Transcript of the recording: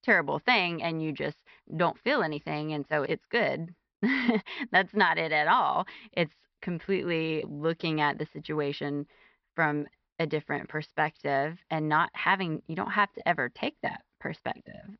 terrible thing and you just don't feel anything. And so it's good. That's not it at all. It's completely looking at the situation from a different perspective and not having, you don't have to ever take that perspective